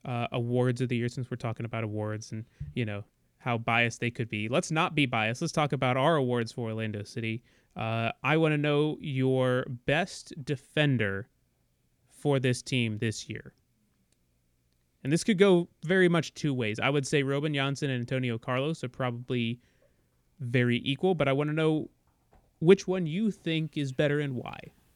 uh, awards of the year, since we're talking about awards and you know how biased they could be. Let's not be biased. Let's talk about our awards for Orlando City. Uh, I want to know your best defender for this team this year. And this could go very much two ways. I would say Robin Johnson and Antonio Carlos are probably. Very equal, but I want to know which one you think is better and why.